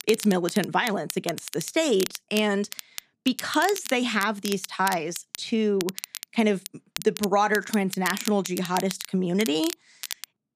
it's militant violence against the state and because they have these ties to kind of the broader transnational jihadist community